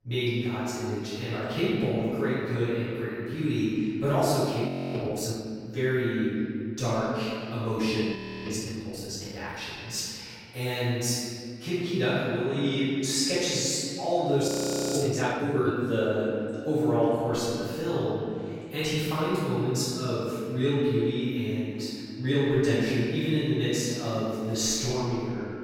made in God's image and are capable of great good and great beauty, but also capable of some very dark emotions, impulses, and actions. And Kim Keduck really sketches all of those things out over the overall course of the film. And he finds moments of real beauty and real redemption, even in the midst of the stormier